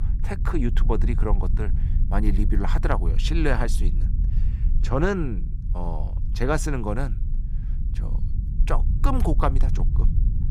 테크 유튜버들이 그런 것들 많이 리뷰를 하더라고요. 신뢰할 수 있는. 저는 어 제가 쓰는 거는 저 조금 고가입니다. 조금.